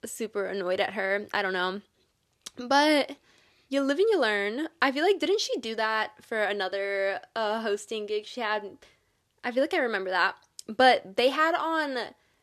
super annoyed at her i don't know but you live and you learn i feel like didn't she do that for another uh hosting gig she had i feel like i remember that but they had on